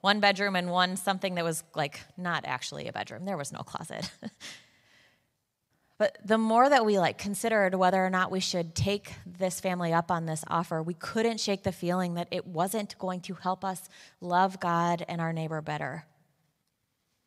one bedroom and one something that was like not actually a bedroom, there was no closet. But the more that we like considered whether or not we should take this family up on this offer, we couldn't shake the feeling that it wasn't going to help us love God and our neighbor better.